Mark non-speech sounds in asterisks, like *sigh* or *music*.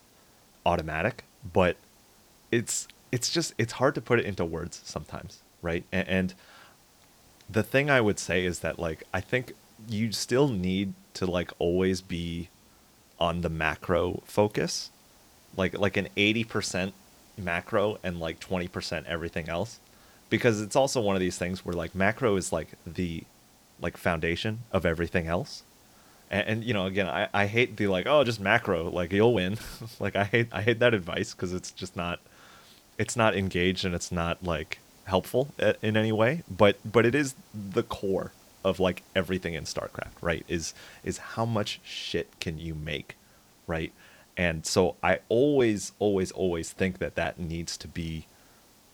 automatic but it's it's just it's hard to put it into words sometimes right and the thing i would say is that like i think you still need to like always be on the macro focus like like an 80% macro and like 20% everything else because it's also one of these things where like macro is like the like foundation of everything else and, and you know again I, I hate the like oh just macro like you'll win *laughs* like i hate i hate that advice because it's just not it's not engaged and it's not like helpful in any way but but it is the core of like everything in starcraft right is is how much shit can you make right and so i always always always think that that needs to be